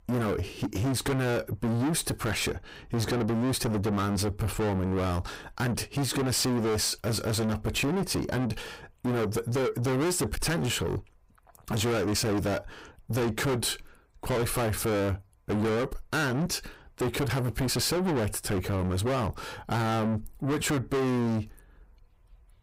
you know, he he's gonna be used to pressure. He's gonna be used to the demands of performing well, and he's gonna see this as, as an opportunity and you know, th- there there is the potential, as you rightly say, that they could qualify for a Europe and they could have a piece of silverware to take home as well, um, which would be